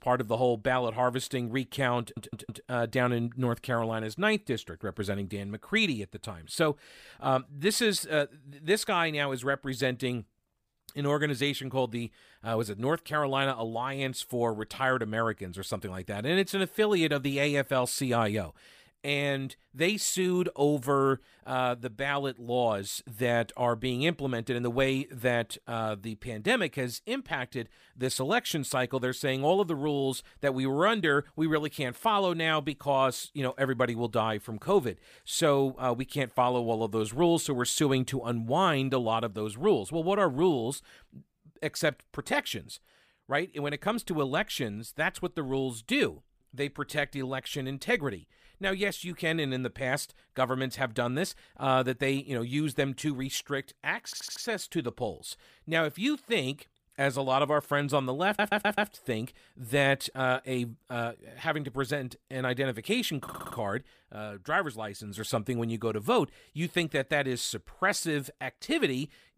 of the whole ballot harvesting recount uh, down in north carolina's 9th district representing dan mccready at the time so um, this is uh, this guy now is representing an organization called the uh, was it north carolina alliance for retired americans or something like that and it's an affiliate of the afl-cio and they sued over uh, the ballot laws that are being implemented, and the way that uh, the pandemic has impacted this election cycle. They're saying all of the rules that we were under, we really can't follow now because you know everybody will die from COVID. So uh, we can't follow all of those rules. So we're suing to unwind a lot of those rules. Well, what are rules except protections, right? And when it comes to elections, that's what the rules do they protect election integrity now yes you can and in the past governments have done this uh, that they you know use them to restrict access to the polls now if you think as a lot of our friends on the left think that uh, a uh, having to present an identification card, a uh, driver's license or something when you go to vote, you think that that is suppressive activity,